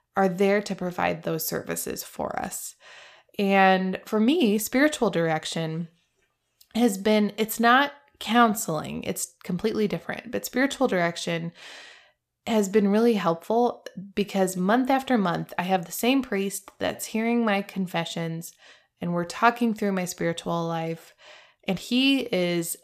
are there to provide those services for us. And for me, spiritual direction has been, it's not. Counseling. It's completely different. But spiritual direction has been really helpful because month after month, I have the same priest that's hearing my confessions and we're talking through my spiritual life. And he is